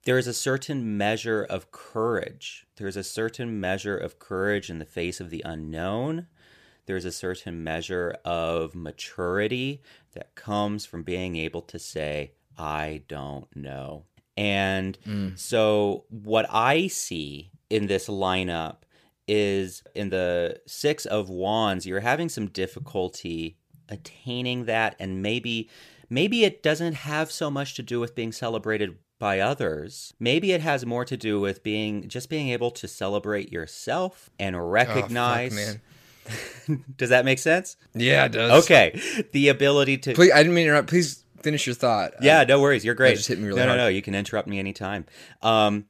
there is a certain measure of courage there is a certain measure of courage in the face of the unknown there is a certain measure of maturity that comes from being able to say i don't know and mm. so what i see in this lineup is in the 6 of wands you're having some difficulty attaining that and maybe maybe it doesn't have so much to do with being celebrated by others, maybe it has more to do with being just being able to celebrate yourself and recognize. Oh, fuck, does that make sense? Yeah, it does okay. The ability to—I didn't mean to interrupt. Please finish your thought. Yeah, uh, no worries. You're great. Just hit me really no, no, hard. No, no, you can interrupt me anytime. Um,